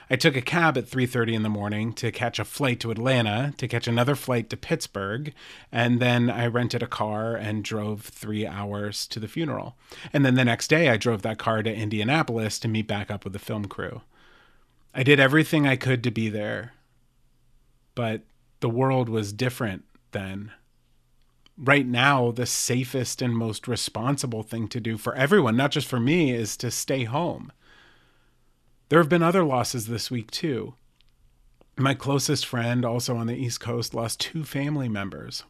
I took a cab at 3:30 in the morning to catch a flight to Atlanta, to catch another flight to Pittsburgh, and then I rented a car and drove 3 hours to the funeral. And then the next day I drove that car to Indianapolis to meet back up with the film crew. I did everything I could to be there, but the world was different then. Right now, the safest and most responsible thing to do for everyone, not just for me, is to stay home. There have been other losses this week, too. My closest friend, also on the East Coast, lost two family members,